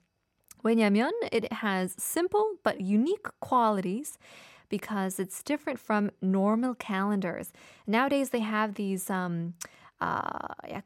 With it has simple but unique qualities because it's different from normal calendars. Nowadays, they have these um,